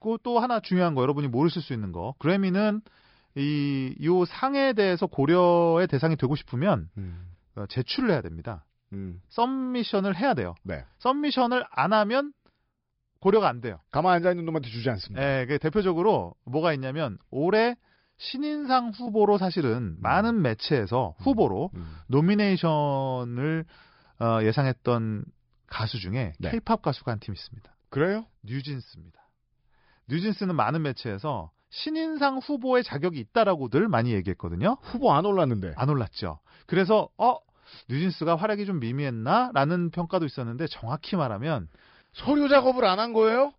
또 하나 중요한 거, 여러분이 모르실 수 있는 거. 그래미는, 이, 요 상에 대해서 고려의 대상이 되고 싶으면, 음. 어, 제출을 해야 됩니다. 음. 썸미션을 해야 돼요. 네. 썸미션을 안 하면, 고려가 안 돼요. 가만 앉아 있는 놈한테 주지 않습니다. 네, 대표적으로, 뭐가 있냐면, 올해, 신인상 후보로 사실은 많은 매체에서 음, 후보로 음. 노미네이션을 어, 예상했던 가수 중에 케이팝 네. 가수가 한팀 있습니다. 그래요? 뉴진스입니다. 뉴진스는 많은 매체에서 신인상 후보의 자격이 있다라고들 많이 얘기했거든요. 후보 안 올랐는데? 안 올랐죠. 그래서 어 뉴진스가 활약이 좀 미미했나?라는 평가도 있었는데 정확히 말하면 서류 작업을 안한 거예요?